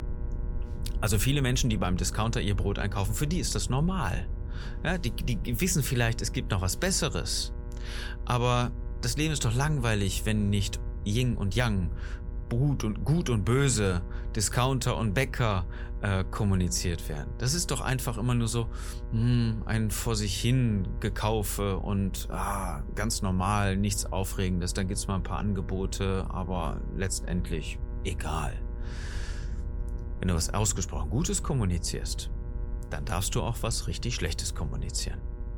Also viele Menschen, die beim Discounter ihr Brot einkaufen, für die ist das normal. Ja, die, die wissen vielleicht, es gibt noch was Besseres. Aber das Leben ist doch langweilig, wenn nicht Ying und Yang, Brut und Gut und Böse, Discounter und Bäcker äh, kommuniziert werden. Das ist doch einfach immer nur so: ein Vor sich hin Gekaufe und ah, ganz normal, nichts Aufregendes, dann gibt's mal ein paar Angebote, aber letztendlich egal. Wenn du was ausgesprochen Gutes kommunizierst, dann darfst du auch was richtig Schlechtes kommunizieren.